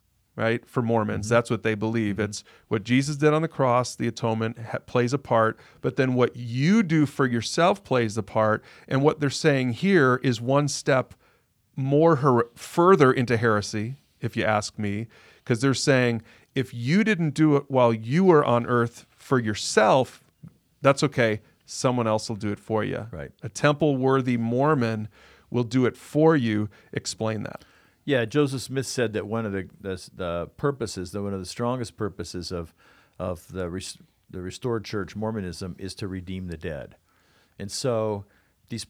right? For Mormons, mm-hmm. that's what they believe. Mm-hmm. It's what Jesus did on the cross. The atonement ha- plays a part, but then what you do for yourself plays a part. And what they're saying here is one step more her- further into heresy, if you ask me, because they're saying. If you didn't do it while you were on earth for yourself, that's okay. Someone else will do it for you. Right. A temple worthy Mormon will do it for you, explain that. Yeah, Joseph Smith said that one of the the, the purposes, that one of the strongest purposes of of the the restored church Mormonism is to redeem the dead. And so these